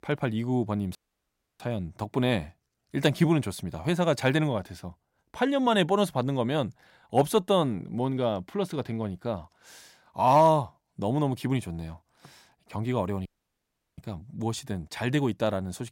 8829 번님 사연 덕분에 일단 기분은 좋습니다. 회사가 잘 되는 것 같아서. (8년) 만에 보너스 받는 거면 없었던 뭔가 플러스가 된 거니까 아 너무너무 기분이 좋네요 경기가 어려우니까 무엇이든 잘 되고 있다라는